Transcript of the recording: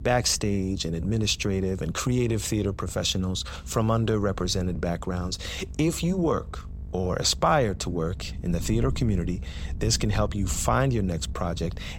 backstage and administrative and creative theater professionals from underrepresented backgrounds. If you work or aspire to work in the theater community, this can help you find your next project.